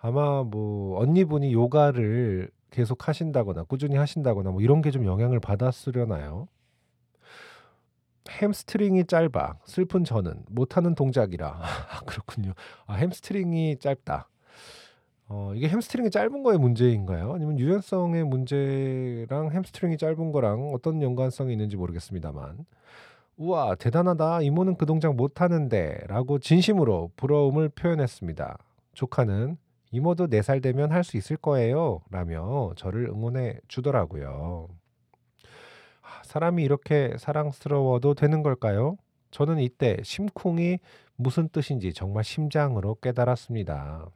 아마 뭐 언니분이 요가를 계속 하신다거나 꾸준히 하신다거나 뭐 이런게 좀 영향을 받았으려나요 햄스트링이 짧아 슬픈 저는 못하는 동작이라 그렇군요 아 햄스트링이 짧다 어 이게 햄스트링이 짧은 거에 문제인가요 아니면 유연성의 문제랑 햄스트링이 짧은 거랑 어떤 연관성이 있는지 모르겠습니다만 우와, 대단하다. 이모는 그 동작 못하는데. 라고 진심으로 부러움을 표현했습니다. 조카는 이모도 네살 되면 할수 있을 거예요. 라며 저를 응원해 주더라고요. 사람이 이렇게 사랑스러워도 되는 걸까요? 저는 이때 심쿵이 무슨 뜻인지 정말 심장으로 깨달았습니다.